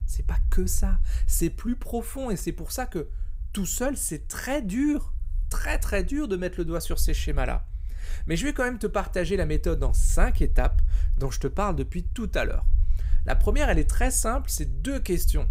c'est pas que ça. C'est plus profond et c'est pour ça que tout seul, c'est très dur, très très dur de mettre le doigt sur ces schémas-là. Mais je vais quand même te partager la méthode en cinq étapes dont je te parle depuis tout à l'heure. La première, elle est très simple, c'est deux questions.